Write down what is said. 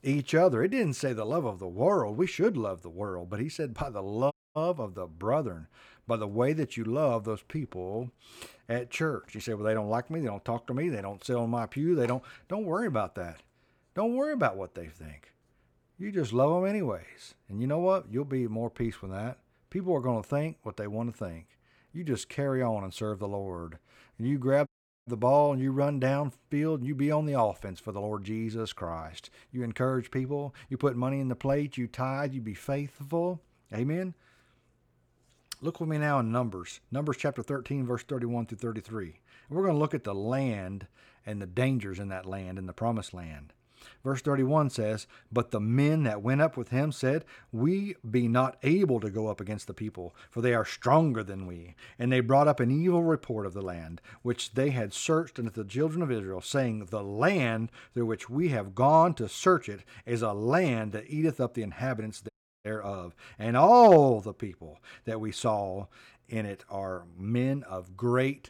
each other. It didn't say the love of the world, we should love the world. but he said by the love of the brethren, by the way that you love those people, at church, you say, "Well, they don't like me. They don't talk to me. They don't sit on my pew. They don't." Don't worry about that. Don't worry about what they think. You just love them anyways. And you know what? You'll be more peace with that. People are going to think what they want to think. You just carry on and serve the Lord. And you grab the ball and you run downfield and you be on the offense for the Lord Jesus Christ. You encourage people. You put money in the plate. You tithe. You be faithful. Amen. Look with me now in Numbers, Numbers chapter 13, verse 31 through 33. And we're going to look at the land and the dangers in that land, in the promised land. Verse 31 says, But the men that went up with him said, We be not able to go up against the people, for they are stronger than we. And they brought up an evil report of the land which they had searched unto the children of Israel, saying, The land through which we have gone to search it is a land that eateth up the inhabitants thereof. And all the people that we saw in it are men of great